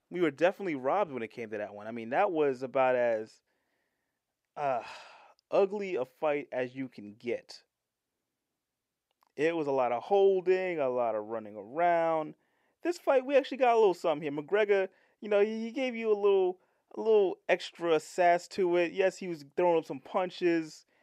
We were definitely robbed when it came to that one. I mean, that was about as uh, ugly a fight as you can get. It was a lot of holding, a lot of running around. This fight, we actually got a little something here. McGregor, you know, he gave you a little a little extra sass to it. Yes, he was throwing up some punches.